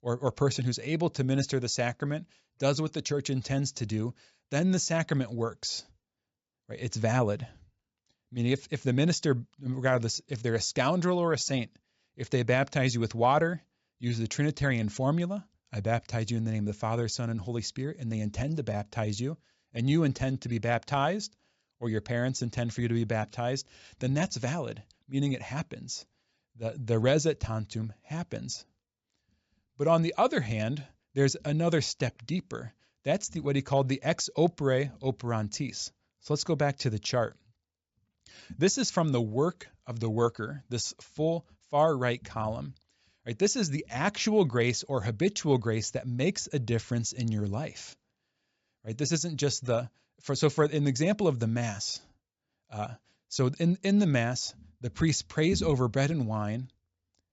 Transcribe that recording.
or, or person who's able to minister the sacrament does what the church intends to do then the sacrament works right it's valid I meaning if if the minister regardless if they're a scoundrel or a saint if they baptize you with water use the trinitarian formula i baptize you in the name of the father son and holy spirit and they intend to baptize you and you intend to be baptized or your parents intend for you to be baptized then that's valid meaning it happens the the resit tantum happens but on the other hand there's another step deeper that's the, what he called the ex Opere operantis. So let's go back to the chart. This is from the work of the worker, this full far right column. right This is the actual grace or habitual grace that makes a difference in your life. right This isn't just the for, so for an example of the mass, uh, so in, in the mass, the priest prays over bread and wine